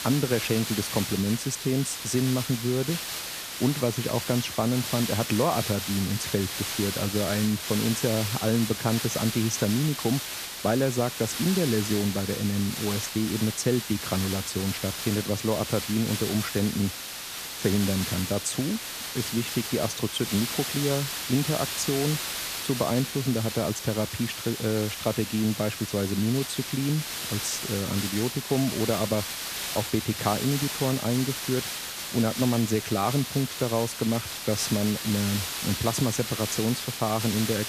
anderer Schenkel des Komplementsystems Sinn machen würde. Und was ich auch ganz spannend fand, er hat Loratadin ins Feld geführt, also ein von uns ja allen bekanntes Antihistaminikum, weil er sagt, dass in der Läsion bei der NMOSD eben eine Zelldegranulation stattfindet, was Loratadin unter Umständen verhindern kann. Dazu ist wichtig die Astrozyten-Mikroglia-Interaktion. Zu beeinflussen. Da hat er als Therapiestrategien äh, beispielsweise Minocyclin als äh, Antibiotikum oder aber auch BTK-Inhibitoren eingeführt und er hat nochmal einen sehr klaren Punkt daraus gemacht, dass man eine, ein Plasmaseparationsverfahren in der